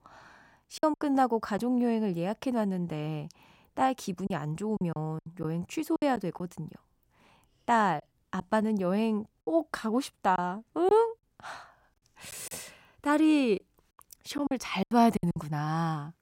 시험 끝나고 가족여행을 예약해 놨는데, 딸 기분이 안 좋으면 여행 취소해야 되거든요. 딸 아빠는 여행 꼭 가고 싶다. 응? 딸이 시험을 잘 봐야 되는구나.